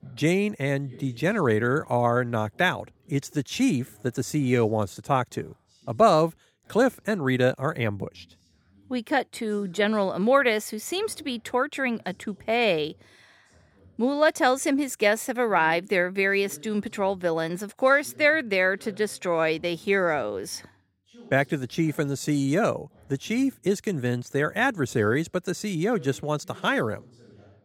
jane and degenerator are knocked out it's the chief that the ceo wants to talk to above cliff and rita are ambushed we cut to General Immortus, who seems to be torturing a toupee. Mula tells him his guests have arrived. They're various Doom Patrol villains. Of course, they're there to destroy the heroes. Back to the chief and the CEO. The chief is convinced they are adversaries, but the CEO just wants to hire him.